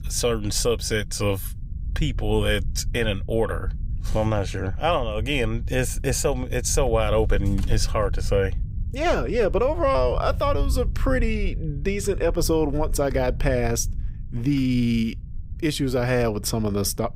certain subsets of people that's in an order so i'm not sure i don't know again it's it's so it's so wide open it's hard to say yeah yeah but overall i thought it was a pretty decent episode once i got past the issues i had with some of the sto-